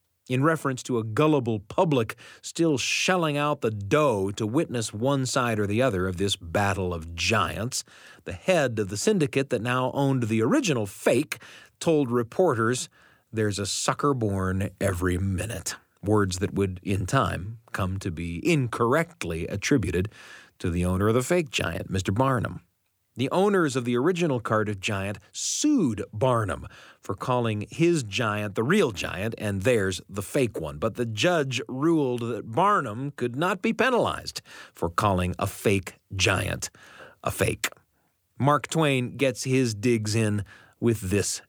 In reference to a gullible public still shelling out the dough to witness one side or the other of this battle of giants, the head of the syndicate that now owned the original fake told reporters. There's a sucker born every minute. Words that would, in time, come to be incorrectly attributed to the owner of the fake giant, Mr. Barnum. The owners of the original Cardiff giant sued Barnum for calling his giant the real giant and theirs the fake one. But the judge ruled that Barnum could not be penalized for calling a fake giant a fake. Mark Twain gets his digs in with this